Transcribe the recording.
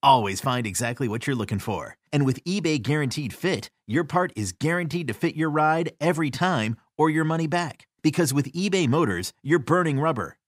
always find exactly what you're looking for. And with eBay Guaranteed Fit, your part is guaranteed to fit your ride every time or your money back. Because with eBay Motors, you're burning rubber,